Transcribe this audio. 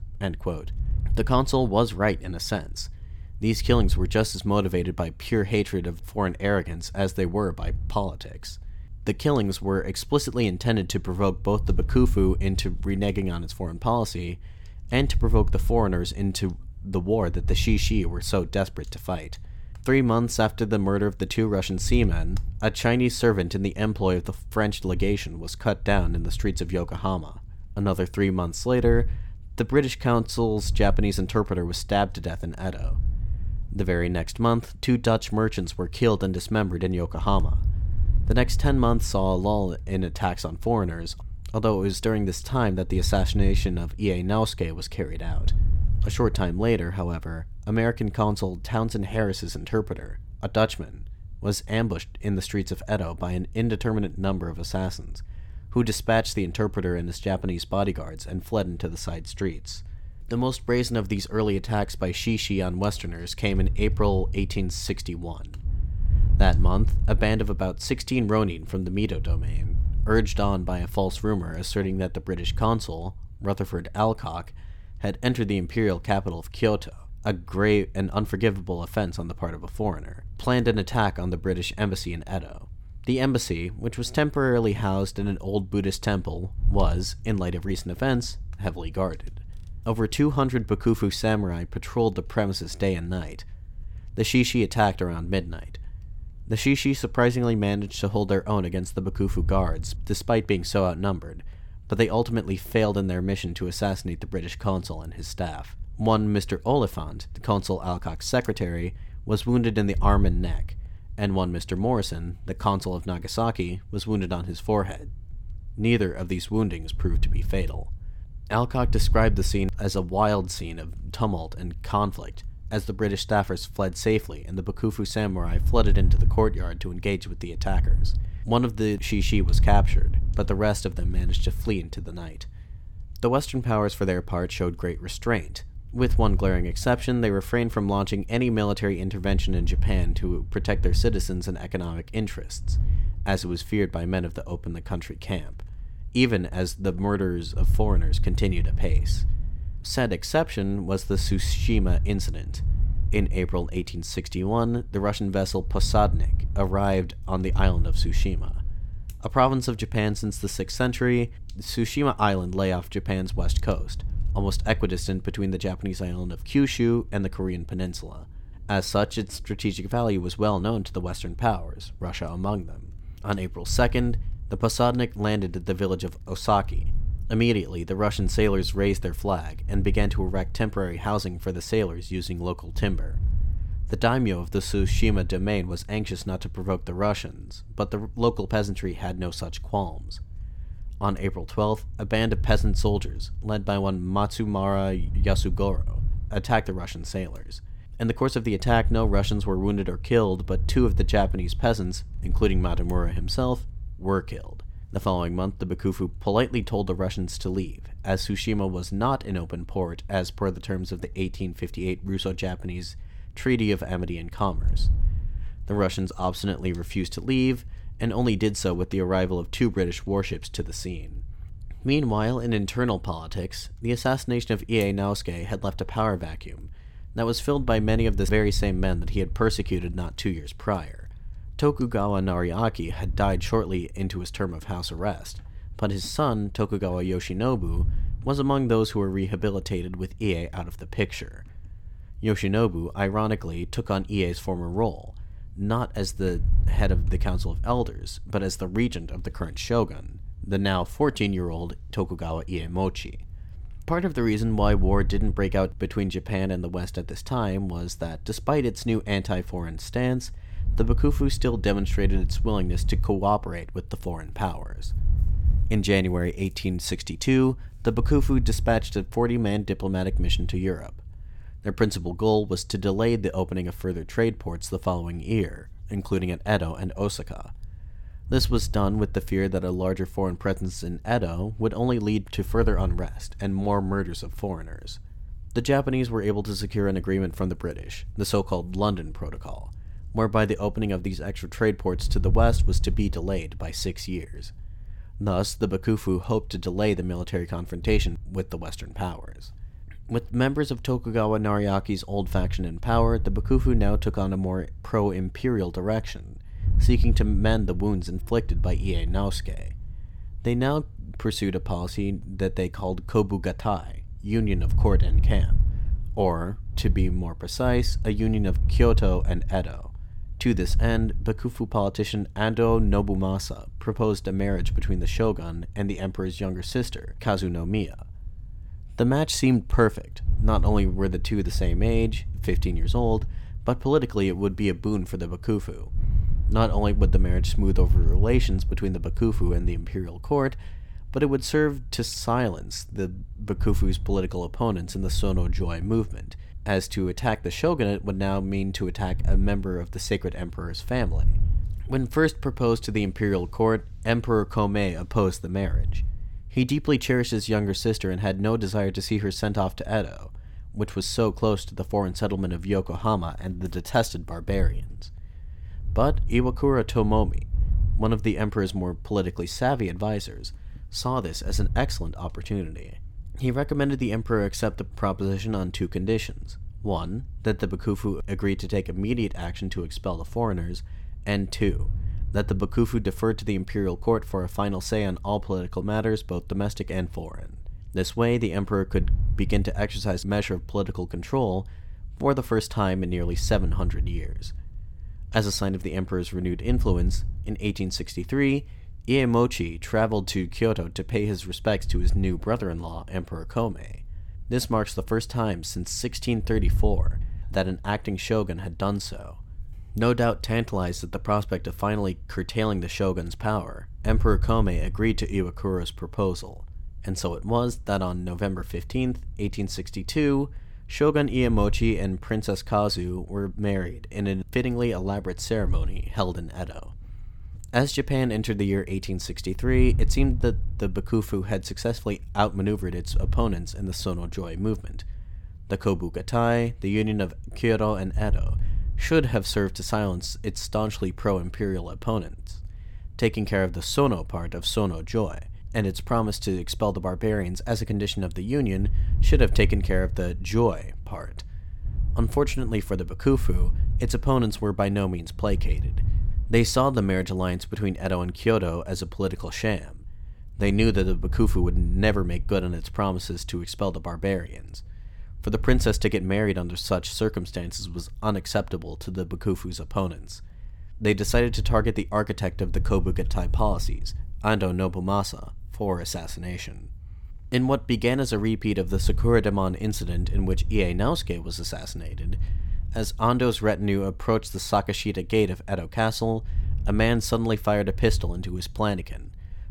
End quote. The consul was right in a sense. These killings were just as motivated by pure hatred of foreign arrogance as they were by politics. The killings were explicitly intended to provoke both the Bakufu into reneging on its foreign policy, and to provoke the foreigners into the war that the shishi were so desperate to fight. three months after the murder of the two russian seamen, a chinese servant in the employ of the french legation was cut down in the streets of yokohama; another three months later, the british consul's japanese interpreter was stabbed to death in edo; the very next month two dutch merchants were killed and dismembered in yokohama; the next ten months saw a lull in attacks on foreigners, although it was during this time that the assassination of i. nauske was carried out. A short time later, however, American consul Townsend Harris's interpreter, a Dutchman, was ambushed in the streets of Edo by an indeterminate number of assassins, who dispatched the interpreter and his Japanese bodyguards and fled into the side streets. The most brazen of these early attacks by shishi on westerners came in April 1861. That month, a band of about 16 ronin from the Mito domain, urged on by a false rumor asserting that the British consul Rutherford Alcock had entered the imperial capital of kyoto, a grave and unforgivable offense on the part of a foreigner, planned an attack on the british embassy in edo. the embassy, which was temporarily housed in an old buddhist temple, was, in light of recent events, heavily guarded. over two hundred bakufu samurai patrolled the premises day and night. the shishi attacked around midnight. the shishi surprisingly managed to hold their own against the bakufu guards, despite being so outnumbered but they ultimately failed in their mission to assassinate the british consul and his staff. one mr. oliphant, the consul alcock's secretary, was wounded in the arm and neck, and one mr. morrison, the consul of nagasaki, was wounded on his forehead. neither of these woundings proved to be fatal. alcock described the scene as "a wild scene of tumult and conflict, as the british staffers fled safely and the bakufu samurai flooded into the courtyard to engage with the attackers one of the shishi was captured, but the rest of them managed to flee into the night. the western powers, for their part, showed great restraint. with one glaring exception, they refrained from launching any military intervention in japan to protect their citizens and economic interests, as it was feared by men of the open the country camp, even as the murders of foreigners continued apace. said exception was the tsushima incident. In April 1861, the Russian vessel Posadnik arrived on the island of Tsushima. A province of Japan since the 6th century, Tsushima Island lay off Japan's west coast, almost equidistant between the Japanese island of Kyushu and the Korean Peninsula. As such, its strategic value was well known to the Western powers, Russia among them. On April 2nd, the Posadnik landed at the village of Osaki immediately the russian sailors raised their flag and began to erect temporary housing for the sailors using local timber the daimyo of the tsushima domain was anxious not to provoke the russians but the local peasantry had no such qualms on april twelfth a band of peasant soldiers led by one matsumura yasugoro attacked the russian sailors in the course of the attack no russians were wounded or killed but two of the japanese peasants including matsumura himself were killed the following month the Bakufu politely told the Russians to leave, as Tsushima was not an open port as per the terms of the 1858 Russo-Japanese Treaty of Amity and Commerce. The Russians obstinately refused to leave, and only did so with the arrival of two British warships to the scene. Meanwhile, in internal politics, the assassination of Ie Nausuke had left a power vacuum that was filled by many of the very same men that he had persecuted not two years prior. Tokugawa Nariaki had died shortly into his term of house arrest, but his son, Tokugawa Yoshinobu, was among those who were rehabilitated with Ie out of the picture. Yoshinobu, ironically, took on Ie's former role, not as the head of the Council of Elders, but as the regent of the current shogun, the now 14-year-old Tokugawa Iemochi. Part of the reason why war didn't break out between Japan and the West at this time was that despite its new anti-foreign stance, the Bakufu still demonstrated its willingness to cooperate with the foreign powers. In January 1862, the Bakufu dispatched a 40 man diplomatic mission to Europe. Their principal goal was to delay the opening of further trade ports the following year, including at Edo and Osaka. This was done with the fear that a larger foreign presence in Edo would only lead to further unrest and more murders of foreigners. The Japanese were able to secure an agreement from the British, the so called London Protocol whereby the opening of these extra trade ports to the west was to be delayed by six years. Thus, the Bakufu hoped to delay the military confrontation with the Western powers. With members of Tokugawa Narayaki's old faction in power, the Bakufu now took on a more pro-imperial direction, seeking to mend the wounds inflicted by Ie Naosuke. They now pursued a policy that they called Kobugatai, union of court and camp, or, to be more precise, a union of Kyoto and Edo. To this end, Bakufu politician Ando Nobumasa proposed a marriage between the shogun and the emperor's younger sister, Kazunomiya. The match seemed perfect. Not only were the two the same age, fifteen years old, but politically it would be a boon for the Bakufu. Not only would the marriage smooth over relations between the Bakufu and the imperial court but it would serve to silence the bakufu's political opponents in the Sono-Joi movement, as to attack the shogunate would now mean to attack a member of the sacred emperor's family. When first proposed to the imperial court, Emperor Komei opposed the marriage. He deeply cherished his younger sister and had no desire to see her sent off to Edo, which was so close to the foreign settlement of Yokohama and the detested barbarians. But Iwakura Tomomi, one of the emperor's more politically savvy advisers, Saw this as an excellent opportunity. He recommended the emperor accept the proposition on two conditions: one, that the bakufu agreed to take immediate action to expel the foreigners; and two, that the bakufu defer to the imperial court for a final say on all political matters, both domestic and foreign. This way, the emperor could begin to exercise measure of political control for the first time in nearly 700 years. As a sign of the emperor's renewed influence, in 1863. Iemochi traveled to Kyoto to pay his respects to his new brother in law, Emperor Komei. This marks the first time since 1634 that an acting shogun had done so. No doubt tantalized at the prospect of finally curtailing the shogun's power, Emperor Kome agreed to Iwakura's proposal, and so it was that on November 15th, 1862, shogun Iemochi and Princess Kazu were married in a fittingly elaborate ceremony held in Edo. As Japan entered the year 1863, it seemed that the bakufu had successfully outmaneuvered its opponents in the sono joy movement. The kokubukai, the union of Kyoto and Edo, should have served to silence its staunchly pro-imperial opponents. Taking care of the sono part of sono joy, and its promise to expel the barbarians as a condition of the union, should have taken care of the joy part. Unfortunately for the bakufu, its opponents were by no means placated. They saw the marriage alliance between Edo and Kyoto as a political sham. They knew that the Bakufu would never make good on its promises to expel the barbarians. For the princess to get married under such circumstances was unacceptable to the Bakufu's opponents. They decided to target the architect of the Kobugatai policies, Ando Nobumasa, for assassination. In what began as a repeat of the Sakura Demon incident in which I was assassinated, as Ondo's retinue approached the Sakashita gate of Edo Castle, a man suddenly fired a pistol into his planikin,